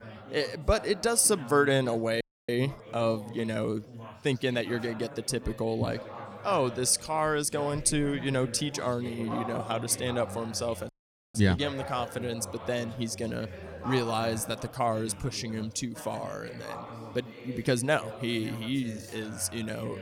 it, but it does subvert in a way of you know thinking that you're going to get the typical like oh this car is going to you know teach arnie you know how to stand up for himself and so yeah. give him the confidence but then he's going to realize that the car is pushing him too far and then but because no he he is you know